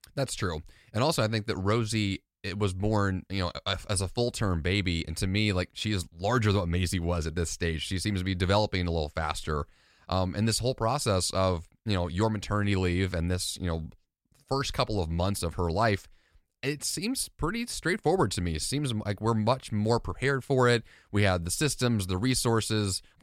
That's true, and also I think that Rosie it was born you know as a full term baby, and to me like she is larger than what Maisie was at this stage. She seems to be developing a little faster. Um, and this whole process of you know your maternity leave and this you know first couple of months of her life. It seems pretty straightforward to me. It Seems like we're much more prepared for it. We had the systems, the resources. Of